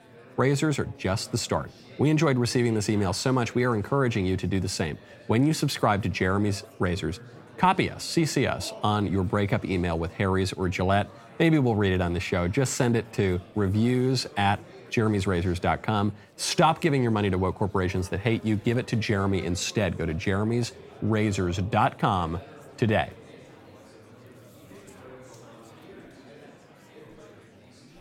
razors are just the start. We enjoyed receiving this email so much. We are encouraging you to do the same. When you subscribe to Jeremy's Razors, copy us, CC us on your breakup email with Harry's or Gillette. Maybe we'll read it on the show. Just send it to reviews at jeremysrazors.com. Stop giving your money to woke corporations that hate you. Give it to Jeremy instead. Go to jeremysrazors.com today.